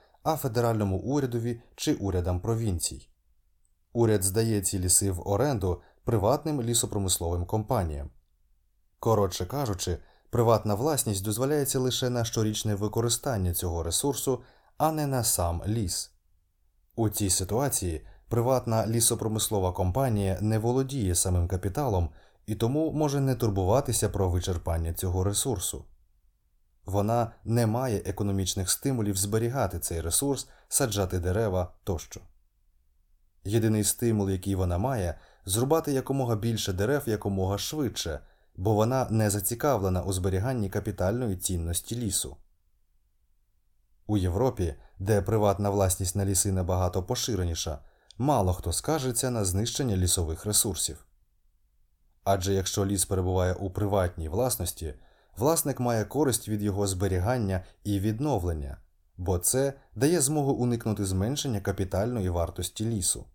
а федеральному урядові чи урядам провінцій. Уряд здає ці ліси в оренду приватним лісопромисловим компаніям. Коротше кажучи, приватна власність дозволяється лише на щорічне використання цього ресурсу, а не на сам ліс. У цій ситуації. Приватна лісопромислова компанія не володіє самим капіталом і тому може не турбуватися про вичерпання цього ресурсу. Вона не має економічних стимулів зберігати цей ресурс, саджати дерева тощо. Єдиний стимул, який вона має, зрубати якомога більше дерев якомога швидше, бо вона не зацікавлена у зберіганні капітальної цінності лісу. У Європі, де приватна власність на ліси набагато поширеніша. Мало хто скажеться на знищення лісових ресурсів. Адже якщо ліс перебуває у приватній власності, власник має користь від його зберігання і відновлення, бо це дає змогу уникнути зменшення капітальної вартості лісу.